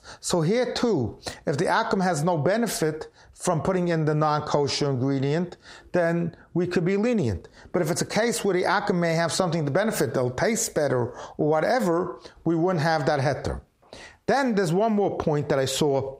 So here too, if the akum has no benefit from putting in the non-kosher ingredient, then we could be lenient. But if it's a case where the Akam may have something to benefit, they'll taste better or whatever, we wouldn't have that heter. Then there's one more point that I saw